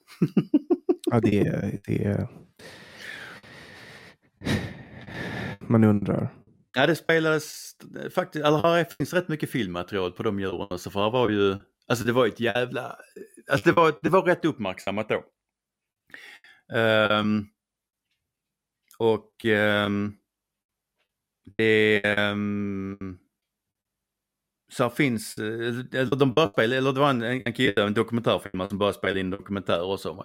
ja det är, det är... Man undrar. Ja, det spelas faktiskt, eller det finns rätt mycket filmmaterial på de djuren så, för var ju, alltså det var ett jävla, alltså det var, det var rätt uppmärksammat då. Um, och um, det, um, så här finns, eller de bör spela, eller det var en, en kille, en dokumentärfilmare som började spela in dokumentär och så.